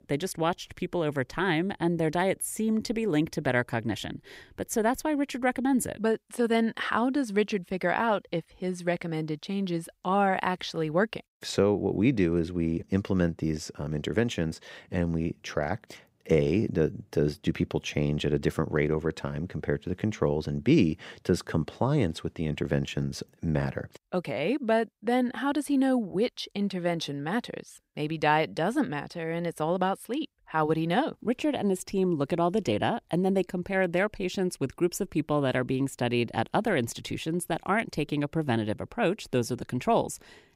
they just watched people over time and their diets seemed to be linked to better cognition but so that's why richard recommends it but so then how does richard figure out if his recommended changes are actually working. so what we do is we implement these um, interventions and we track. A. The, does do people change at a different rate over time compared to the controls and B. does compliance with the interventions matter. Okay, but then how does he know which intervention matters? Maybe diet doesn't matter and it's all about sleep. How would he know? Richard and his team look at all the data, and then they compare their patients with groups of people that are being studied at other institutions that aren't taking a preventative approach. Those are the controls.